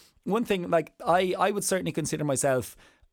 one thing like I I would certainly consider myself